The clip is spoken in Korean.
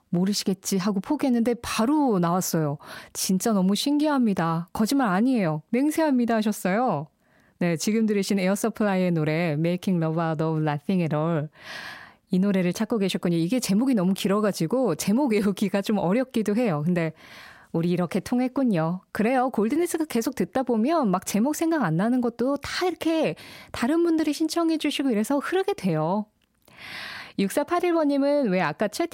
모르시겠지 하고 포기했는데 바로 나왔어요. 진짜 너무 신기합니다. 거짓말 아니에요. 맹세합니다 하셨어요. 네, 지금 들으신 에어 서플라이의 노래, Making Love Out of Nothing at All. 이 노래를 찾고 계셨군요. 이게 제목이 너무 길어가지고, 제목 외우기가 좀 어렵기도 해요. 근데, 우리 이렇게 통했군요. 그래요. 골든에스가 계속 듣다 보면, 막 제목 생각 안 나는 것도 다 이렇게 다른 분들이 신청해주시고 이래서 흐르게 돼요. 육사8 1번님은왜 아까